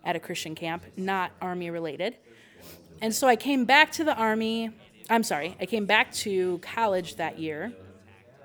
at a Christian camp, not Army related. And so I came back to the Army. I'm sorry, I came back to college that year.